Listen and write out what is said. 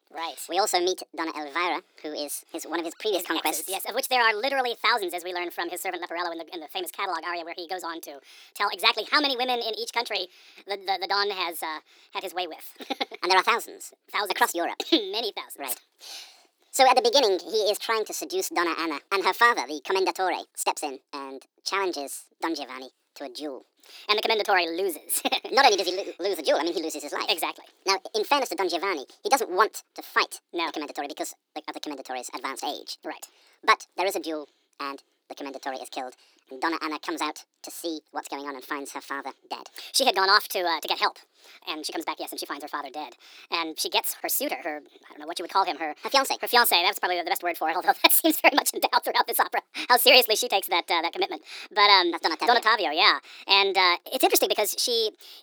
Right. We also meet Donna Elvira, who is his, one of his previous his conquests. Exes, yes, of which there are literally thousands, as we learn from his servant Leporello in the, in the famous catalog aria where he goes on to tell exactly how many women in each country the, the, the Don has uh, had his way with. and there are thousands. Thousands. Across Europe. many thousands. Right. So at the beginning he is trying to seduce Donna Anna and her father the commendatore steps in and challenges Don Giovanni to a duel and the commendatore loses not only does he lo- lose the duel i mean he loses his life exactly now in fairness to Don Giovanni he doesn't want to fight no. the commendatore because of the commendatore's advanced age right but there is a duel and the commendatory is killed and donna anna comes out to see what's going on and finds her father dead she had gone off to uh, to get help and she comes back yes and she finds her father dead and she gets her suitor her I don't know what you would call him, her, her fiance, her fiance. That's probably the best word for it. Although that seems very much in doubt throughout this opera. How seriously she takes that, uh, that commitment, but um, that's Don Donatavio. Donatavio, yeah. And uh, it's interesting because she,